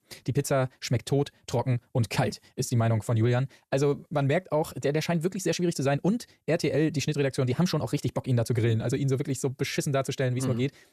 Die Pizza schmeckt tot, trocken und kalt, ist die Meinung von Julian. Also, man merkt auch, der, der scheint wirklich sehr schwierig zu sein. Und RTL, die Schnittredaktion, die haben schon auch richtig Bock, ihn da zu grillen. Also, ihn so wirklich so beschissen darzustellen, wie es mhm. nur geht.